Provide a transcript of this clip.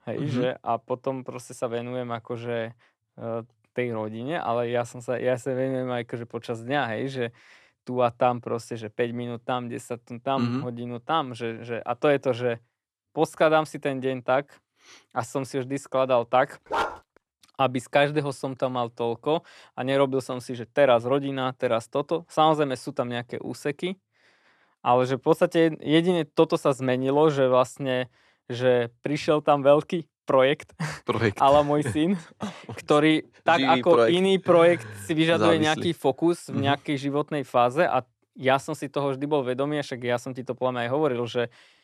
hej, mm-hmm. že a potom proste sa venujem akože e, tej rodine, ale ja, som sa, ja sa venujem aj akože počas dňa, hej, že tu a tam proste, že 5 minút tam, 10 minút tam, mm-hmm. hodinu tam, že, že, a to je to, že poskladám si ten deň tak a som si vždy skladal tak, aby z každého som tam mal toľko a nerobil som si, že teraz rodina, teraz toto, samozrejme sú tam nejaké úseky ale že v podstate jedine toto sa zmenilo, že vlastne, že prišiel tam veľký projekt, projekt. ale môj syn, ktorý tak Živý ako projekt. iný projekt si vyžaduje Závislý. nejaký fokus v nejakej životnej fáze a ja som si toho vždy bol vedomý, a však ja som ti to poľa aj hovoril, že